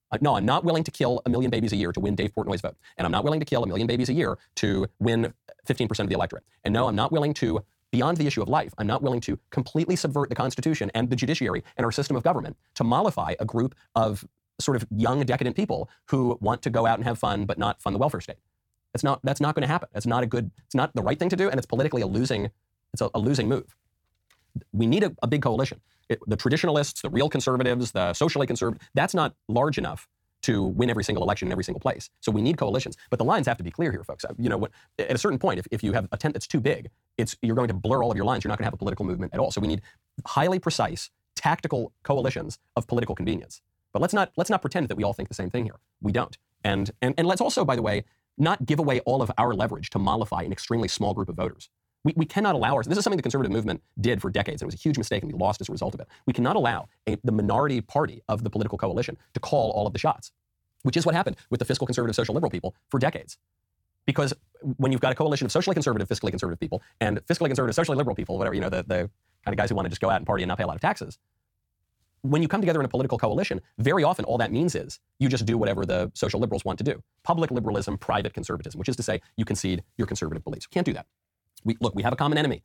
Uh, no, I'm not willing to kill a million babies a year to win Dave Portnoy's vote, and I'm not willing to kill a million babies a year to win 15% of the electorate. And no, I'm not willing to. Beyond the issue of life, I'm not willing to completely subvert the Constitution and the judiciary and our system of government to mollify a group of sort of young, decadent people who want to go out and have fun, but not fund the welfare state. It's not, that's not going to happen. It's not a good it's not the right thing to do, and it's politically a losing, it's a, a losing move. We need a, a big coalition. It, the traditionalists, the real conservatives, the socially conservative that's not large enough to win every single election in every single place. So we need coalitions. But the lines have to be clear here, folks. Uh, you know what, At a certain point, if, if you have a tent that's too big, it's, you're going to blur all of your lines. You're not going to have a political movement at all. So we need highly precise tactical coalitions of political convenience. But let's not, let's not pretend that we all think the same thing here we don't and and and let's also by the way not give away all of our leverage to mollify an extremely small group of voters we, we cannot allow us this is something the conservative movement did for decades and it was a huge mistake and we lost as a result of it we cannot allow a the minority party of the political coalition to call all of the shots which is what happened with the fiscal conservative social liberal people for decades because when you've got a coalition of socially conservative, fiscally conservative people and fiscally conservative, socially liberal people, whatever, you know, the the kind of guys who want to just go out and party and not pay a lot of taxes, when you come together in a political coalition, very often all that means is you just do whatever the social liberals want to do. Public liberalism, private conservatism, which is to say you concede your conservative beliefs. We can't do that. We look, we have a common enemy,